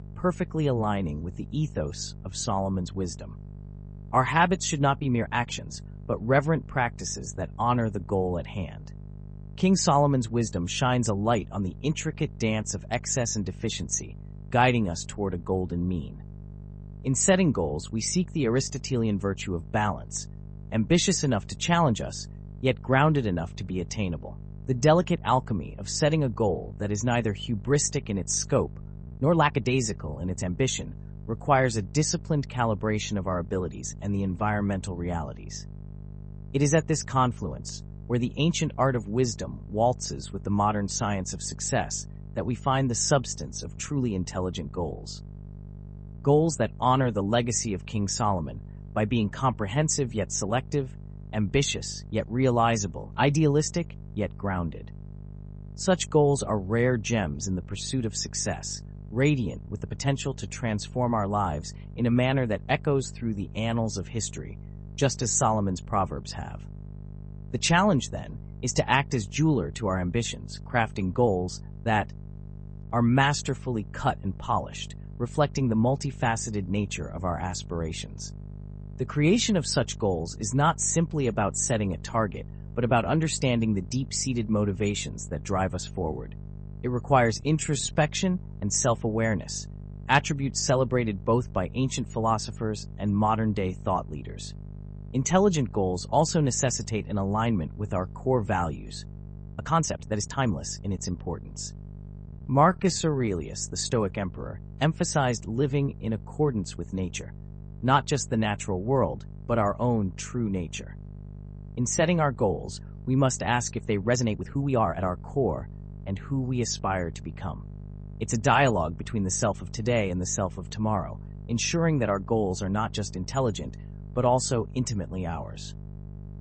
perfectly aligning with the ethos of Solomon's wisdom. Our habits should not be mere actions, but reverent practices that honor the goal at hand. King Solomon's wisdom shines a light on the intricate dance of excess and deficiency, guiding us toward a golden mean. In setting goals, we seek the Aristotelian virtue of balance, ambitious enough to challenge us, yet grounded enough to be attainable. The delicate alchemy of setting a goal that is neither hubristic in its scope, nor lackadaisical in its ambition, requires a disciplined calibration of our abilities and the environmental realities. It is at this confluence, where the ancient art of wisdom waltzes with the modern science of success, that we find the substance of truly intelligent goals. Goals that honor the legacy of King Solomon by being comprehensive yet selective, ambitious yet realizable, idealistic yet grounded. Such goals are rare gems in the pursuit of success, radiant with the potential to transform our lives in a manner that echoes through the annals of history, just as Solomon's proverbs have. The challenge then is to act as jeweler to our ambitions, crafting goals that are masterfully cut and polished, Reflecting the multifaceted nature of our aspirations. The creation of such goals is not simply about setting a target, but about understanding the deep-seated motivations that drive us forward. It requires introspection and self-awareness, attributes celebrated both by ancient philosophers and modern-day thought leaders. Intelligent goals also necessitate an alignment with our core values, a concept that is timeless in its importance. Marcus Aurelius, the Stoic emperor, emphasized living in accordance with nature, not just the natural world, but our own true nature. In setting our goals, we must ask if they resonate with who we are at our core and who we aspire to become. It's a dialogue between the self of today and the self of tomorrow, ensuring that our goals are not just intelligent, but also intimately ours.